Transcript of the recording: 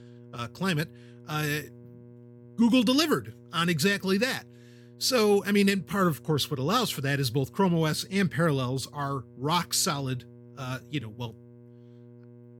climate, uh Google delivered on exactly that. So, I mean, and part of course what allows for that is both Chrome OS and Parallels are rock solid, uh, you know, well.